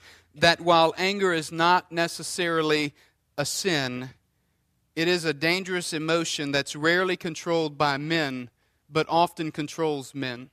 that while anger is not necessarily a sin, it is a dangerous emotion that's rarely controlled by men, but often controls men.